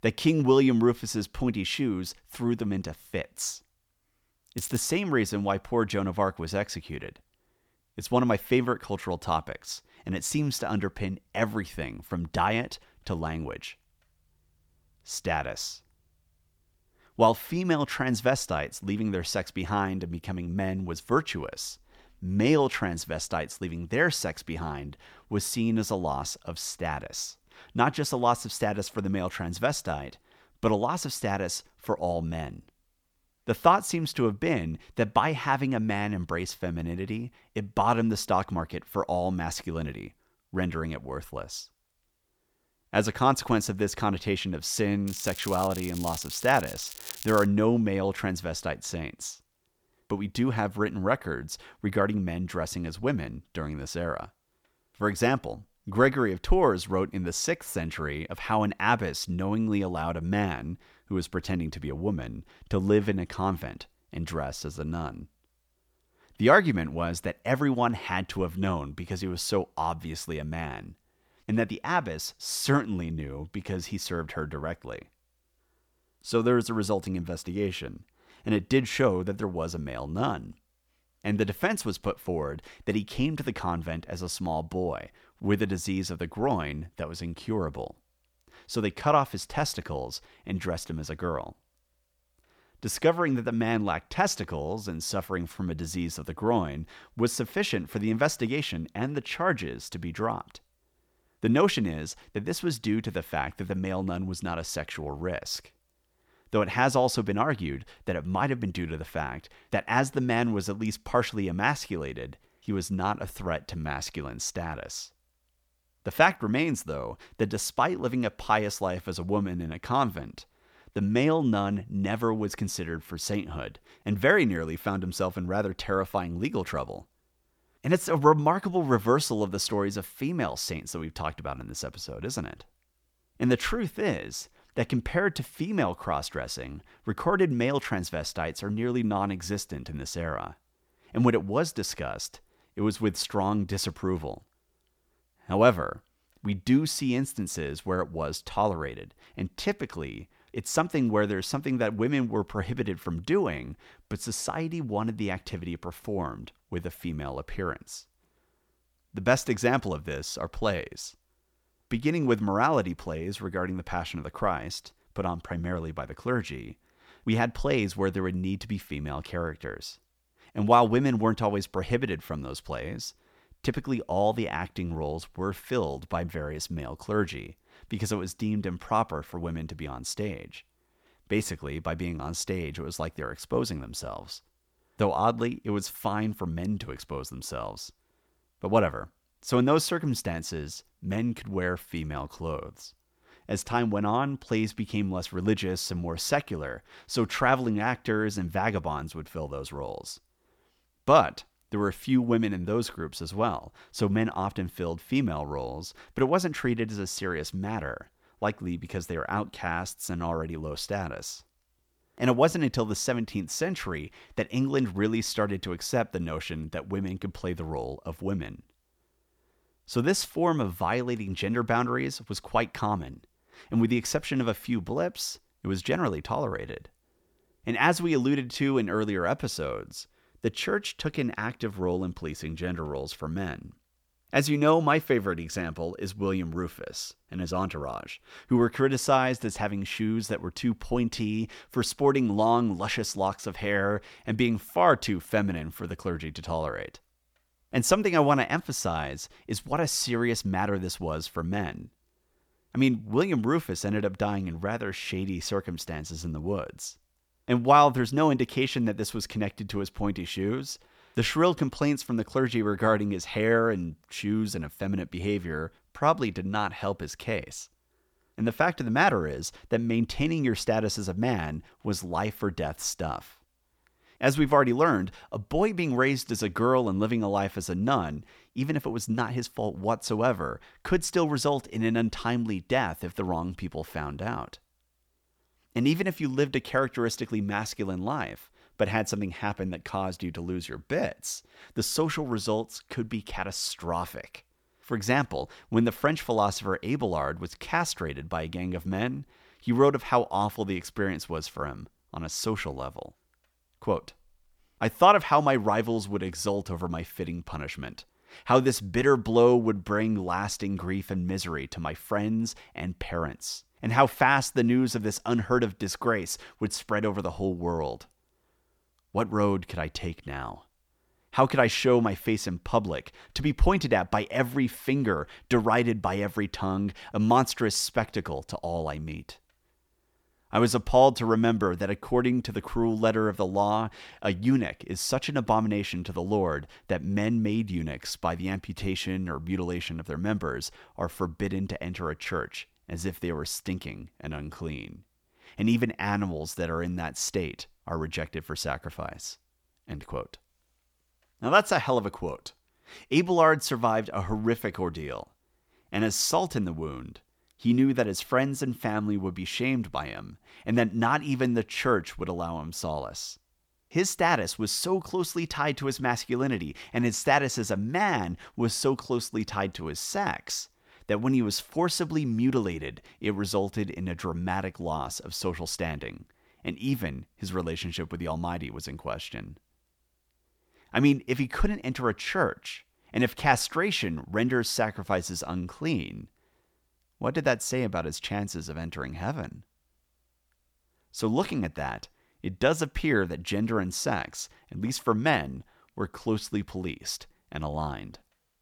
that King William Rufus's pointy shoes threw them into fits. It's the same reason why poor Joan of Arc was executed. It's one of my favorite cultural topics. And it seems to underpin everything from diet to language. Status While female transvestites leaving their sex behind and becoming men was virtuous, male transvestites leaving their sex behind was seen as a loss of status. Not just a loss of status for the male transvestite, but a loss of status for all men. The thought seems to have been that by having a man embrace femininity, it bottomed the stock market for all masculinity, rendering it worthless. As a consequence of this connotation of sin, sexuality, and loss of status, there are no male transvestite saints. But we do have written records regarding men dressing as women during this era. For example, Gregory of Tours wrote in the 6th century of how an abbess knowingly allowed a man, who was pretending to be a woman to live in a convent and dress as a nun the argument was that everyone had to have known because he was so obviously a man and that the abbess certainly knew because he served her directly. so there was a resulting investigation and it did show that there was a male nun and the defense was put forward that he came to the convent as a small boy with a disease of the groin that was incurable. So, they cut off his testicles and dressed him as a girl. Discovering that the man lacked testicles and suffering from a disease of the groin was sufficient for the investigation and the charges to be dropped. The notion is that this was due to the fact that the male nun was not a sexual risk. Though it has also been argued that it might have been due to the fact that as the man was at least partially emasculated, he was not a threat to masculine status the fact remains though that despite living a pious life as a woman in a convent the male nun never was considered for sainthood and very nearly found himself in rather terrifying legal trouble. and it's a remarkable reversal of the stories of female saints that we've talked about in this episode isn't it and the truth is that compared to female cross-dressing recorded male transvestites are nearly non-existent in this era and when it was discussed it was with strong disapproval. However, we do see instances where it was tolerated, and typically, it's something where there's something that women were prohibited from doing, but society wanted the activity performed with a female appearance. The best example of this are plays. Beginning with morality plays regarding the Passion of the Christ, put on primarily by the clergy, we had plays where there would need to be female characters. And while women weren't always prohibited from those plays, Typically, all the acting roles were filled by various male clergy, because it was deemed improper for women to be on stage. Basically, by being on stage, it was like they were exposing themselves. Though, oddly, it was fine for men to expose themselves. But whatever. So, in those circumstances, men could wear female clothes. As time went on, plays became less religious and more secular, so traveling actors and vagabonds would fill those roles. But, there were a few women in those groups as well, so men often filled female roles, but it wasn't treated as a serious matter, likely because they were outcasts and already low status. And it wasn't until the 17th century that England really started to accept the notion that women could play the role of women. So this form of violating gender boundaries was quite common, and with the exception of a few blips, it was generally tolerated. And as we alluded to in earlier episodes, the church took an active role in policing gender roles for men. As you know, my favorite example is William Rufus and his entourage, who were criticized as having shoes that were too pointy, for sporting long, luscious locks of hair, and being far too feminine for the clergy to tolerate. And something I want to emphasize is what a serious matter this was for men. I mean, William Rufus ended up dying in rather shady circumstances in the woods. And while there's no indication that this was connected to his pointy shoes, the shrill complaints from the clergy regarding his hair and shoes and effeminate behavior probably did not help his case. And the fact of the matter is that maintaining your status as a man was life or death stuff. As we've already learned, a boy being raised as a girl and living a life as a nun, even if it was not his fault whatsoever, could still result in an untimely death if the wrong people found out. And even if you lived a characteristically masculine life, but had something happen that caused you to lose your bits, the social results could be catastrophic. For example, when the French philosopher Abelard was castrated by a gang of men, he wrote of how awful the experience was for him on a social level Quote, I thought of how my rivals would exult over my fitting punishment, how this bitter blow would bring lasting grief and misery to my friends and parents. And how fast the news of this unheard of disgrace would spread over the whole world. What road could I take now? How could I show my face in public, to be pointed at by every finger, derided by every tongue, a monstrous spectacle to all I meet? I was appalled to remember that, according to the cruel letter of the law, a eunuch is such an abomination to the Lord that men made eunuchs, by the amputation or mutilation of their members, are forbidden to enter a church. As if they were stinking and unclean. And even animals that are in that state are rejected for sacrifice. End quote. Now that's a hell of a quote. Abelard survived a horrific ordeal. And as salt in the wound, he knew that his friends and family would be shamed by him, and that not even the church would allow him solace. His status was so closely tied to his masculinity, and his status as a man was so closely tied to his sex. That when he was forcibly mutilated, it resulted in a dramatic loss of social standing, and even his relationship with the Almighty was in question. I mean, if he couldn't enter a church, and if castration renders sacrifices unclean, what did that say about his chances of entering heaven? So, looking at that, it does appear that gender and sex, at least for men, were closely policed and aligned.